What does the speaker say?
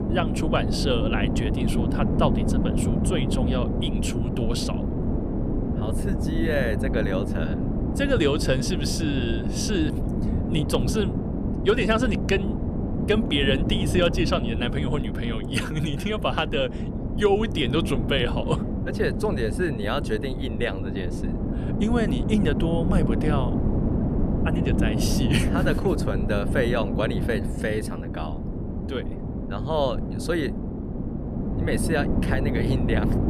让出版社来决定说他到底这本书最终要印出多少。好刺激耶！这个流程，这个流程是不是是你总是？有点像是你跟跟别人第一次要介绍你的男朋友或女朋友一样，你一定要把他的优点都准备好。而且重点是你要决定印量这件事，因为你印的多卖不掉，那、啊、那就灾戏。他的库存的费用 管理费非常的高，对。然后所以你每次要开那个印量